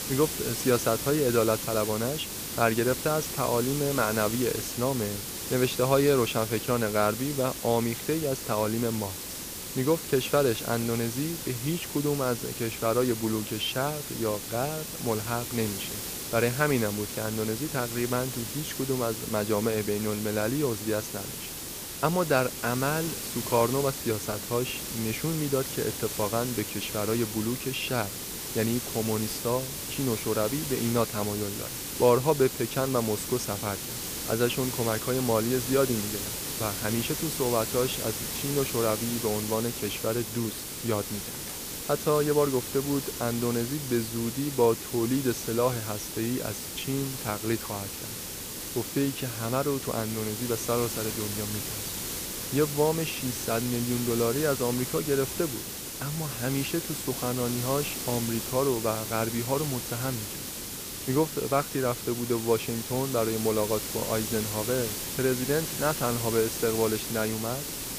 میگفت سیاست های عدالت طلبانش برگرفته از تعالیم معنوی اسلام نوشته های روشنفکران غربی و آمیخته از تعالیم مارکس می گفت کشورش اندونزی به هیچ کدوم از کشورهای بلوک شرق یا غرب ملحق نمیشه. برای همینم بود که اندونزی تقریبا تو هیچ کدوم از مجامع بین المللی عضویت نداشت. اما در عمل سوکارنو و سیاستهاش نشون میداد که اتفاقا به کشورهای بلوک شرق یعنی کمونیستا چین و شوروی به اینا تمایل داره. بارها به پکن و مسکو سفر کرد. ازشون کمک های مالی زیادی می گرفت و همیشه تو صحبتاش از چین و شوروی به عنوان کشور دوست یاد می کرد. حتی یه بار گفته بود اندونزی به زودی با تولید سلاح هستهی از چین تقلید خواهد کرد. گفته ای که همه رو تو اندونزی و سراسر سر دنیا می ترزوند. یه وام 600 میلیون دلاری از آمریکا گرفته بود اما همیشه تو سخنرانیهاش آمریکا رو و غربی ها رو متهم می کرد. می گفت وقتی رفته بود واشنگتن برای ملاقات با آیزنهاور پرزیدنت نه تنها به استقبالش نیومد